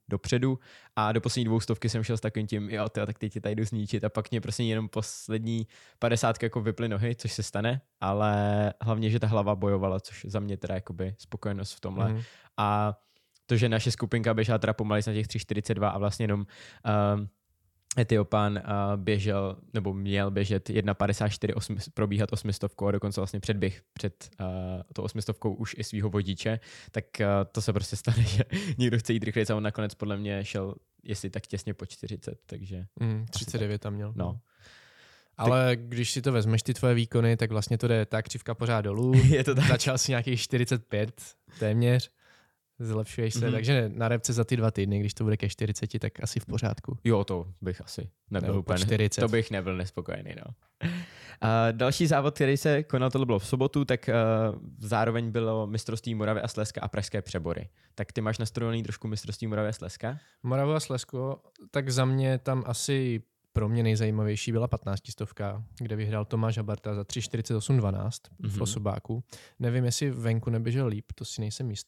dopředu a do poslední dvou stovky jsem šel s takovým tím, jo ty, tak teď tě tady jdu zničit a pak mě prostě jenom poslední padesátka jako vyply nohy, což se stane ale hlavně, že ta hlava bojovala, což za mě teda jakoby spokojenost v tomhle. Mm. A to, že naše skupinka běžela teda na těch 342, a vlastně jenom uh, Etiopan uh, běžel nebo měl běžet 1.54, probíhat osmistovku a dokonce vlastně předběh před uh, to osmistovkou už i svýho vodíče, tak uh, to se prostě stane, že nikdo chce jít rychleji a on nakonec podle mě šel jestli tak těsně po 40, takže. Mm, 39 tam měl. No. Ale když si to vezmeš, ty tvoje výkony, tak vlastně to jde tak, křivka pořád dolů. Je to tak. Začal si 45 téměř. Zlepšuješ se, mm-hmm. takže na repce za ty dva týdny, když to bude ke 40, tak asi v pořádku. Jo, to bych asi nebyl, nebyl, nebyl To bych nebyl nespokojený, no. a další závod, který se konal, to bylo v sobotu, tak uh, zároveň bylo mistrovství Moravy a Sleska a Pražské přebory. Tak ty máš nastrojený trošku mistrovství Moravy a Sleska? Morava a Slesko, tak za mě tam asi pro mě nejzajímavější byla 15 stovka, kde vyhrál Tomáš Abarta za 3,48-12 v mm-hmm. osobáku. Nevím, jestli venku neběžel líp, to si nejsem